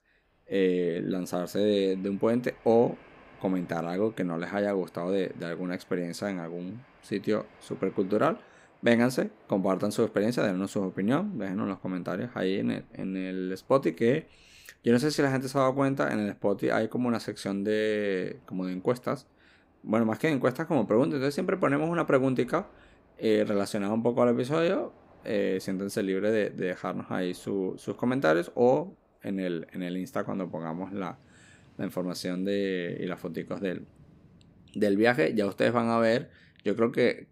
eh, lanzarse de, de un puente o comentar algo que no les haya gustado de, de alguna experiencia en algún sitio supercultural. Vénganse, compartan su experiencia, denos su opinión, déjenos los comentarios ahí en el, en el spot y que... Yo no sé si la gente se ha dado cuenta, en el Spotify hay como una sección de, como de encuestas. Bueno, más que encuestas, como preguntas. Entonces siempre ponemos una preguntita eh, relacionada un poco al episodio. Eh, siéntense libres de, de dejarnos ahí su, sus comentarios o en el, en el Insta cuando pongamos la, la información de, y las fotos del, del viaje. Ya ustedes van a ver. Yo creo que,